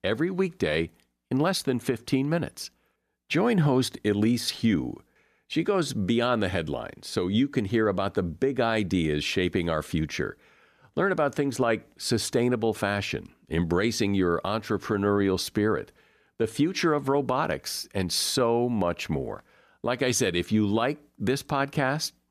every weekday in less than 15 minutes. Join host Elise Hugh. She goes beyond the headlines so you can hear about the big ideas shaping our future. Learn about things like sustainable fashion, embracing your entrepreneurial spirit, the future of robotics, and so much more. Like I said, if you like this podcast,